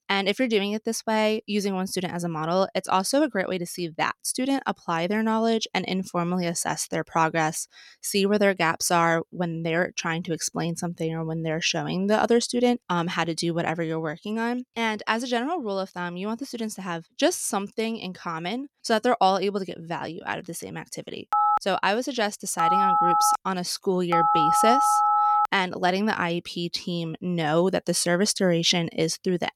and if you're doing it this way using one student as a model it's also a great way to see that student apply their knowledge and informally assess their progress see where their gaps are when they're trying to explain something or when they're showing the other student um, how to do what whatever you're working on and as a general rule of thumb you want the students to have just something in common so that they're all able to get value out of the same activity so i would suggest deciding on groups on a school year basis and letting the iep team know that the service duration is through the